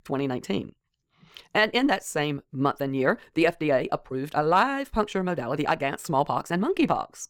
2019. And in that same month and year, the FDA approved a live puncture modality against smallpox and monkeypox.